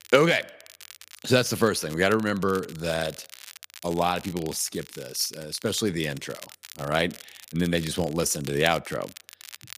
Okay. So that's the first thing. We got to remember that a lot of people will skip this, uh, especially the intro. All right. And then they just won't listen to the outro.